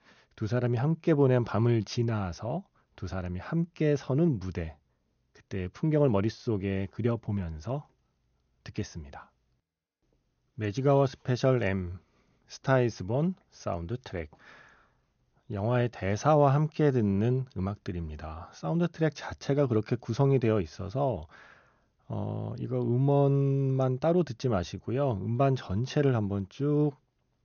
두 사람이 함께 보낸 밤을 지나서 두 사람이 함께 서는 무대. 그때 풍경을 머릿속에 그려보면서 듣겠습니다. 매지가워 스페셜 M 스타이스본 사운드 트랙 영화의 대사와 함께 듣는 음악들입니다. 사운드 트랙 자체가 그렇게 구성이 되어 있어서 어, 이거 음원만 따로 듣지 마시고요 음반 전체를 한번 쭉